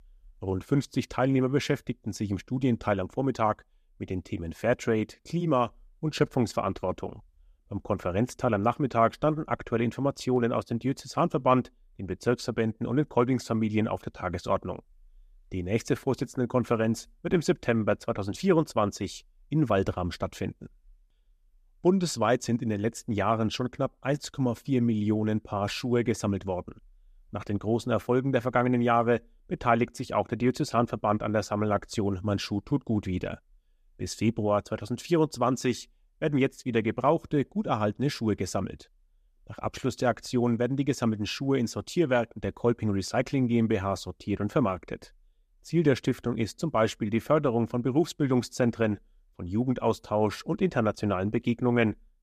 Rund 50 Teilnehmer beschäftigten sich im Studienteil am Vormittag mit den Themen Fairtrade, Klima und Schöpfungsverantwortung. Beim Konferenzteil am Nachmittag standen aktuelle Informationen aus dem Diözesanverband, den Bezirksverbänden und den Kolpingsfamilien auf der Tagesordnung. Die nächste Vorsitzendenkonferenz wird im September 2024 in Waldram stattfinden. Bundesweit sind in den letzten Jahren schon knapp 1,4 Millionen Paar Schuhe gesammelt worden. Nach den großen Erfolgen der vergangenen Jahre beteiligt sich auch der Diözesanverband an der Sammelaktion Mein Schuh tut gut wieder. Bis Februar 2024 werden jetzt wieder gebrauchte, gut erhaltene Schuhe gesammelt. Nach Abschluss der Aktion werden die gesammelten Schuhe in Sortierwerken der Kolping Recycling GmbH sortiert und vermarktet. Ziel der Stiftung ist zum Beispiel die Förderung von Berufsbildungszentren, von Jugendaustausch und internationalen Begegnungen,